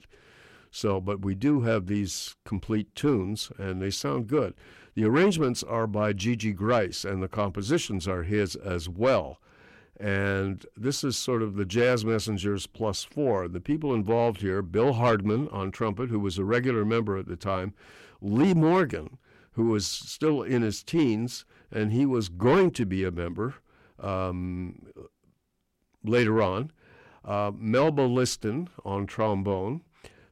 so But we do have these complete tunes, and they sound good. The arrangements are by Gigi Grice, and the compositions are his as well. And this is sort of the Jazz Messengers Plus Four. The people involved here Bill Hardman on trumpet, who was a regular member at the time, Lee Morgan, who was still in his teens, and he was going to be a member. Um, later on uh, melba liston on trombone